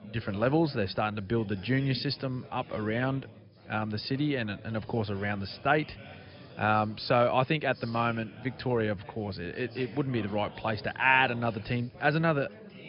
different levels. They're starting to build the junior system up around um, the city and and of course around the state. Um, so I think at the moment Victoria, of course, it it wouldn't be the right place to add another team as another